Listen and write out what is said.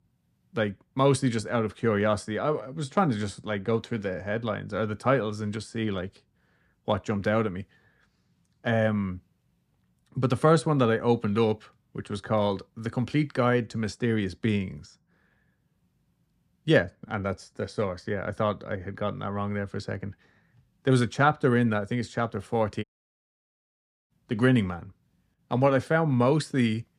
like mostly just out of curiosity i was trying to just like go through the headlines or the titles and just see like what jumped out at me um but the first one that i opened up which was called the complete guide to mysterious beings yeah and that's the source yeah i thought i had gotten that wrong there for a second there was a chapter in that i think it's chapter 14 the grinning man and what i found mostly